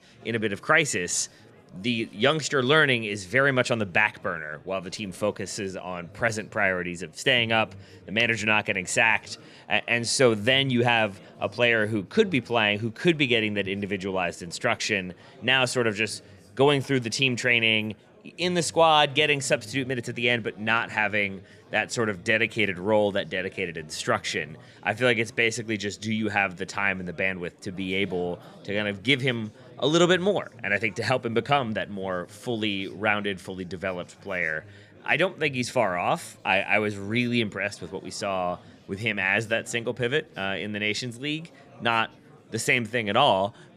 in a bit of crisis. The youngster learning is very much on the back burner while the team focuses on present priorities of staying up, the manager not getting sacked. And so then you have a player who could be playing, who could be getting that individualized instruction, now sort of just going through the team training. In the squad, getting substitute minutes at the end, but not having that sort of dedicated role, that dedicated instruction. I feel like it's basically just do you have the time and the bandwidth to be able to kind of give him a little bit more? And I think to help him become that more fully rounded, fully developed player. I don't think he's far off. I, I was really impressed with what we saw with him as that single pivot uh, in the Nations League, not the same thing at all